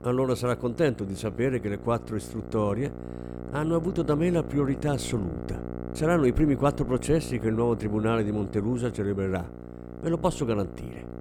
allora sarà contento di sapere che le quattro istruttorie hanno avuto da me la priorità assoluta. Saranno i primi quattro processi che il nuovo tribunale di Montelusa celebrerà. Ve lo posso garantire.